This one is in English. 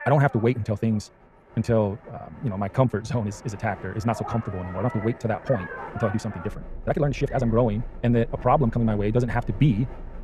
I don't have to wait until things. Until um, you know my comfort zone is is attacked or is not so comfortable anymore, I don't have to wait to that point until I do something different. That I could learn to shift as I'm growing, and that a problem coming my way doesn't have to be